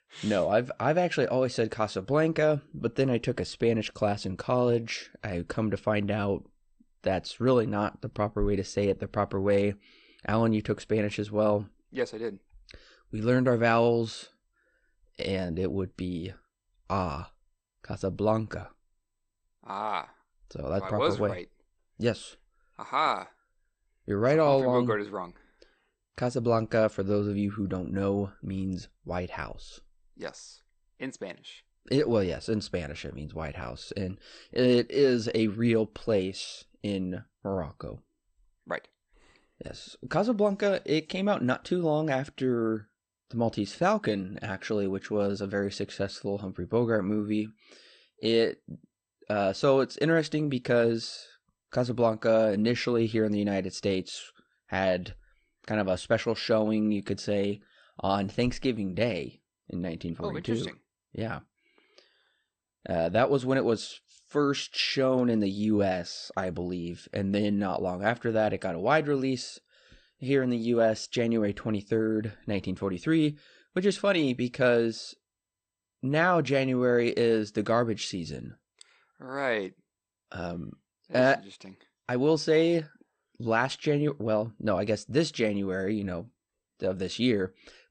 No, I've I've actually always said Casablanca, but then I took a Spanish class in college. I come to find out that's really not the proper way to say it the proper way. Alan, you took Spanish as well. Yes, I did. We learned our vowels and it would be ah Casablanca. Ah. So that's probably right. Yes. Aha. You're right so all the road is wrong. Casablanca, for those of you who don't know, means White House. Yes. In Spanish. It, well, yes. In Spanish, it means White House. And it is a real place in Morocco. Right. Yes. Casablanca, it came out not too long after The Maltese Falcon, actually, which was a very successful Humphrey Bogart movie. It, uh, so it's interesting because Casablanca, initially here in the United States, had kind of a special showing, you could say, on Thanksgiving Day. In 1942, oh, yeah, uh, that was when it was first shown in the U.S., I believe, and then not long after that, it got a wide release here in the U.S. January 23rd, 1943, which is funny because now January is the garbage season, right? Um, That's uh, interesting. I will say, last January. Well, no, I guess this January, you know. Of this year